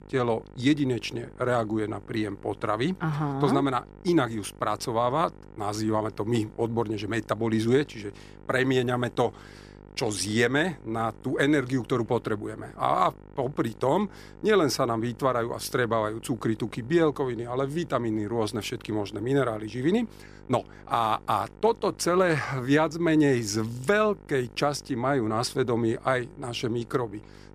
telo jedinečne reaguje na príjem potravy. Aha. To znamená, inak ju spracováva, nazývame to my odborne, že metabolizuje, čiže premieňame to, čo zjeme na tú energiu, ktorú potrebujeme. A popri tom, nielen sa nám vytvárajú a strebávajú cukry, tuky, bielkoviny, ale vitamíny, rôzne všetky možné minerály, živiny, No a, a toto celé viac menej z veľkej časti majú na svedomí aj naše mikroby.